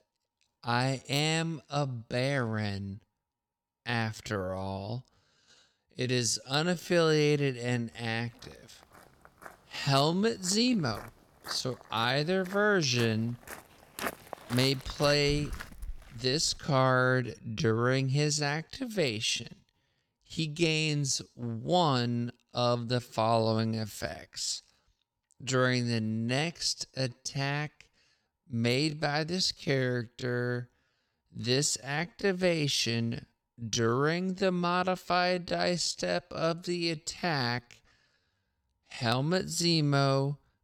I am a baron, after all. It is unaffiliated and active. Helmet Zemo, so either version, may play this card during his activation. He gains one of the following effects. During the next attack made by this character, this activation during the modified die step of the attack, Helmet Zemo